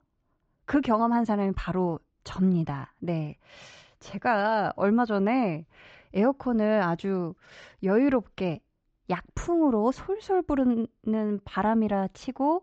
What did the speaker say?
그 경험한 사람이 바로 접니다. 네. 제가 얼마 전에 에어컨을 아주 여유롭게 약풍으로 솔솔 부르는 바람이라 치고